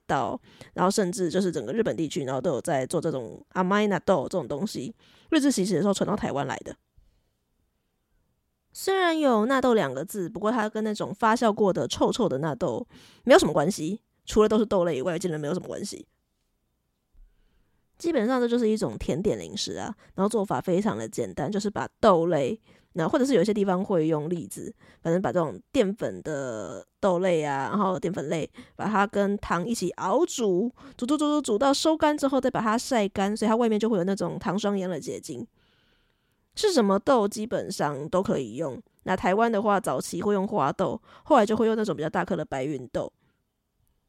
道，然后甚至就是整个日本地区，然后都有在做这种阿玛纳豆这种东西。日治时期的时候传到台湾来的，虽然有纳豆两个字，不过它跟那种发酵过的臭臭的纳豆没有什么关系，除了都是豆类以外，竟然没有什么关系。基本上这就是一种甜点零食啊，然后做法非常的简单，就是把豆类。那或者是有一些地方会用栗子，反正把这种淀粉的豆类啊，然后淀粉类，把它跟糖一起熬煮，煮煮煮煮煮到收干之后，再把它晒干，所以它外面就会有那种糖霜一样的结晶。是什么豆基本上都可以用。那台湾的话，早期会用花豆，后来就会用那种比较大颗的白云豆